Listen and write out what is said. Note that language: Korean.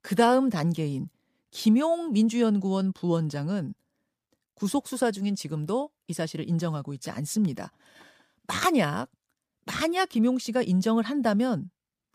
그 다음 단계인 김용민주연구원 부원장은 구속 수사 중인 지금도 이 사실을 인정하고 있지 않습니다. 만약, 만약 김용 씨가 인정을 한다면